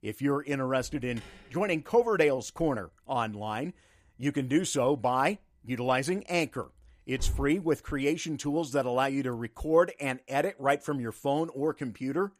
If you're interested in joining Coverdale's Corner online, you can do so by utilizing Anchor. It's free with creation tools that allow you to record and edit right from your phone or computer.